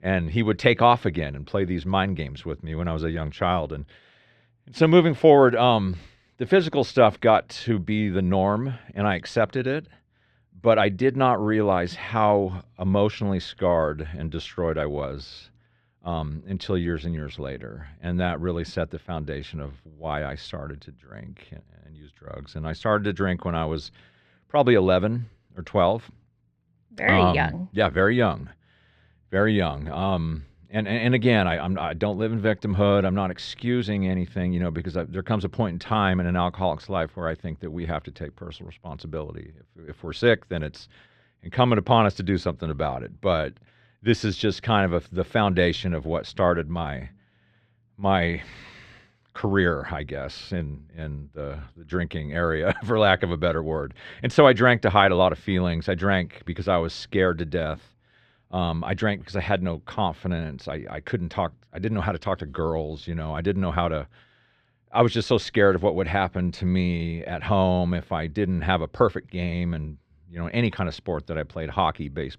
and he would take off again and play these mind games with me when I was a young child. And, and so moving forward, um, the physical stuff got to be the norm and I accepted it, but I did not realize how emotionally scarred and destroyed I was. Um, until years and years later, and that really set the foundation of why I started to drink and, and use drugs. And I started to drink when I was probably 11 or 12. Very um, young. Yeah, very young, very young. Um, and, and and again, I I'm, I don't live in victimhood. I'm not excusing anything, you know, because I, there comes a point in time in an alcoholic's life where I think that we have to take personal responsibility. If if we're sick, then it's incumbent upon us to do something about it. But this is just kind of a, the foundation of what started my my career, I guess, in in the, the drinking area, for lack of a better word. And so I drank to hide a lot of feelings. I drank because I was scared to death. Um, I drank because I had no confidence. I, I couldn't talk. I didn't know how to talk to girls. You know, I didn't know how to. I was just so scared of what would happen to me at home if I didn't have a perfect game and. You know any kind of sport that I played—hockey,